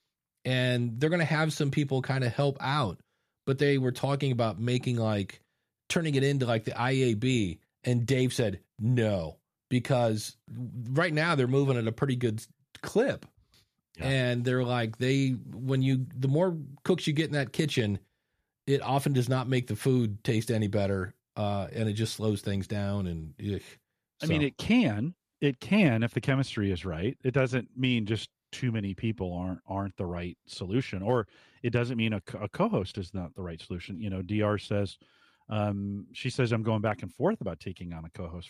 and they're going to have some people kind of help out. But they were talking about making like, turning it into like the IAB and Dave said, no, because right now they're moving at a pretty good clip. Yeah. And they're like they when you the more cooks you get in that kitchen, it often does not make the food taste any better. Uh, and it just slows things down. And so. I mean, it can it can if the chemistry is right. It doesn't mean just too many people aren't aren't the right solution or it doesn't mean a, a co-host is not the right solution. You know, Dr. says um, she says I'm going back and forth about taking on a